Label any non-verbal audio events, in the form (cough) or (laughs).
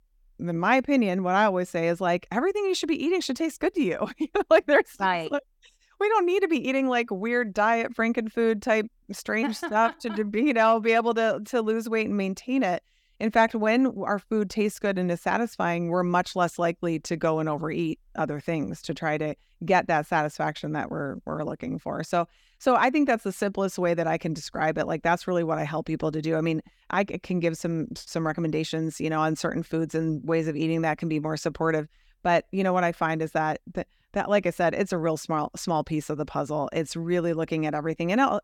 in my opinion, what I always say is like everything you should be eating should taste good to you. (laughs) you know, like, there's, right. like, we don't need to be eating like weird diet, frankenfood type strange stuff (laughs) to, to be, you know, be able to to lose weight and maintain it. In fact, when our food tastes good and is satisfying, we're much less likely to go and overeat other things to try to get that satisfaction that we're we're looking for. So, so I think that's the simplest way that I can describe it. Like that's really what I help people to do. I mean, I can give some some recommendations, you know, on certain foods and ways of eating that can be more supportive. But you know what I find is that that, that like I said, it's a real small small piece of the puzzle. It's really looking at everything and